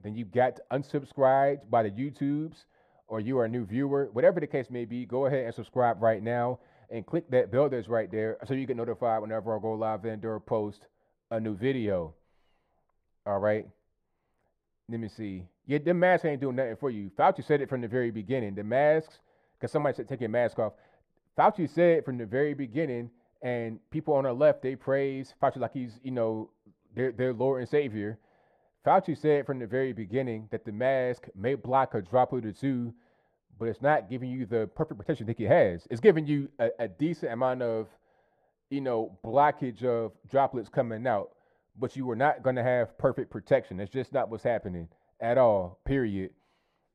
then you got unsubscribed by the YouTubes, or you are a new viewer. Whatever the case may be, go ahead and subscribe right now and click that bell that's right there so you get notified whenever I go live in or post a new video. All right, let me see. Yeah, the mask ain't doing nothing for you. Fauci said it from the very beginning. The masks. Because somebody said take taking mask off, Fauci said from the very beginning, and people on our left they praise Fauci like he's you know their their lord and savior. Fauci said from the very beginning that the mask may block a droplet or two, but it's not giving you the perfect protection that it has. It's giving you a, a decent amount of you know blockage of droplets coming out, but you were not going to have perfect protection. That's just not what's happening at all. Period.